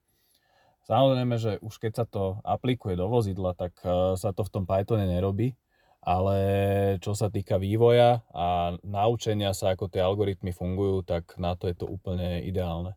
Samozrejme, že už keď sa to aplikuje do vozidla, tak sa to v tom Pythone nerobí. Ale čo sa týka vývoja a naučenia sa, ako tie algoritmy fungujú, tak na to je to úplne ideálne,